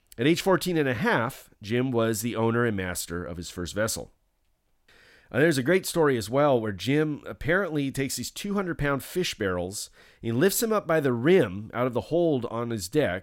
At age 14 and a half, Jim was the owner and master of his first vessel. Uh, there's a great story as well where jim apparently takes these 200 pound fish barrels and he lifts them up by the rim out of the hold on his